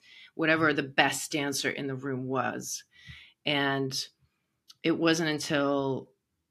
whatever the best dancer in the room was, and it wasn't until.